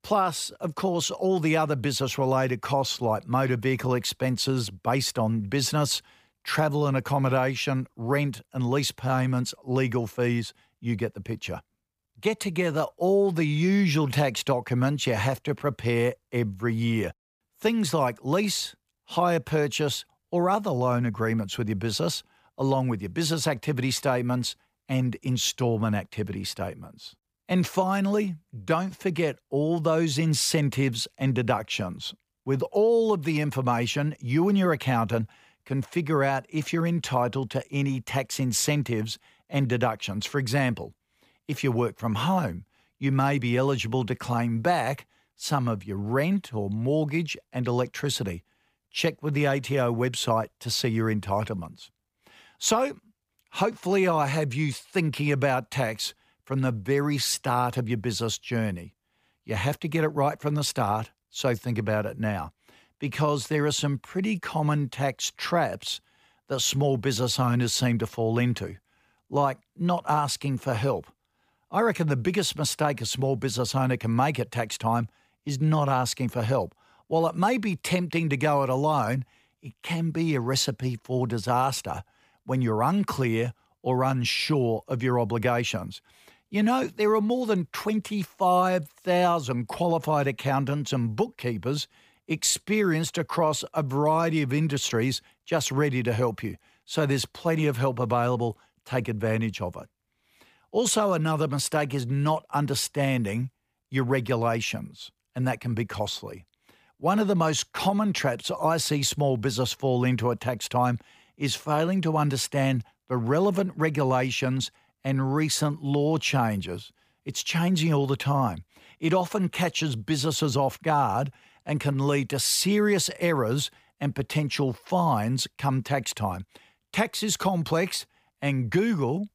Plus, of course, all the other business related costs like motor vehicle expenses based on business, travel and accommodation, rent and lease payments, legal fees. You get the picture. Get together all the usual tax documents you have to prepare every year things like lease, hire purchase or other loan agreements with your business along with your business activity statements and installment activity statements. And finally, don't forget all those incentives and deductions. With all of the information, you and your accountant can figure out if you're entitled to any tax incentives and deductions. For example, if you work from home, you may be eligible to claim back some of your rent or mortgage and electricity. Check with the ATO website to see your entitlements. So, hopefully, I have you thinking about tax from the very start of your business journey. You have to get it right from the start, so think about it now. Because there are some pretty common tax traps that small business owners seem to fall into, like not asking for help. I reckon the biggest mistake a small business owner can make at tax time is not asking for help. While it may be tempting to go it alone, it can be a recipe for disaster when you're unclear or unsure of your obligations. You know, there are more than 25,000 qualified accountants and bookkeepers experienced across a variety of industries just ready to help you. So there's plenty of help available. Take advantage of it. Also, another mistake is not understanding your regulations, and that can be costly. One of the most common traps I see small business fall into at tax time is failing to understand the relevant regulations and recent law changes. It's changing all the time. It often catches businesses off guard and can lead to serious errors and potential fines come tax time. Tax is complex, and Google,